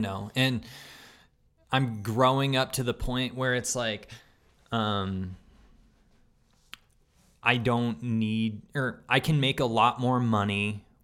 know, and. I'm growing up to the point where it's like, um, I don't need or I can make a lot more money